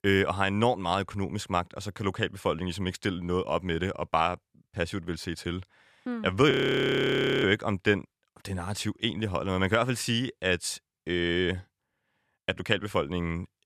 øh, og har enormt meget økonomisk magt, og så kan lokalbefolkningen ligesom ikke stille noget op med det, og bare passivt vil se til. Hmm. Jeg ved jo ikke, om den, den narrativ egentlig holder. Men man kan i hvert fald sige, at, øh, at lokalbefolkningen